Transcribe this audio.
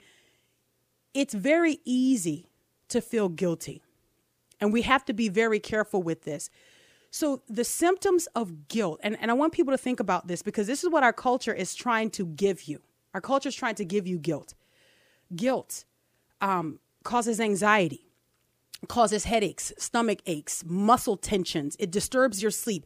it's very easy to feel guilty. And we have to be very careful with this. So the symptoms of guilt, and, and I want people to think about this because this is what our culture is trying to give you. Our culture is trying to give you guilt. Guilt um, causes anxiety causes headaches stomach aches muscle tensions it disturbs your sleep